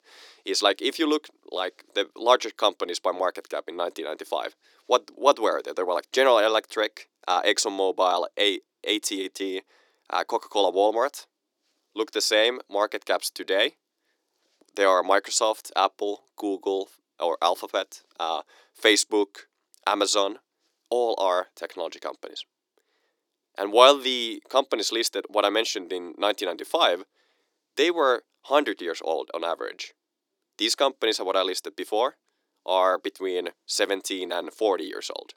is like if you look like the larger companies by market cap in 1995, what, what were they? They were like General Electric, uh, ExxonMobil, A- AT&T, uh, Coca-Cola, Walmart, look the same market caps today. They are Microsoft, Apple, Google, or Alphabet, uh, Facebook, Amazon, all are technology companies and while the companies listed what i mentioned in 1995, they were 100 years old on average, these companies of what i listed before are between 17 and 40 years old.